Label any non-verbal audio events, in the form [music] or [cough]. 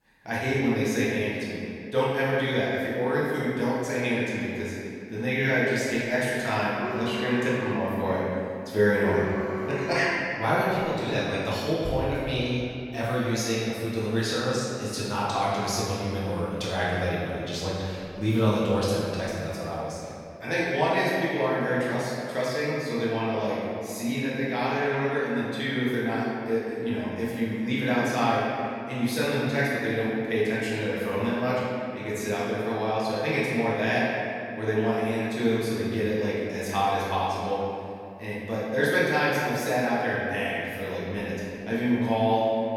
I hate when they say hand it to me. Don't ever do that. If you're ordering food, don't say hand it to me because then they gotta just take extra time unless you're gonna tip them more for it. It's very annoying. [laughs] Why would people do that? Like the whole point of me ever using a food delivery service is to not talk to a single human or interact with anybody just like leave it on the doorstep and text me that's what i always say i think one is people aren't very trust trusting so they want to like see that they got it or whatever and then two if they're not you know if you leave it outside and you send them a text but they don't pay attention to their phone that much it could sit out there for a while so i think it's more that where they want hand it handed to them so they get it like as hot as possible and, but there's been times i've sat out there and banged for like minutes i've even called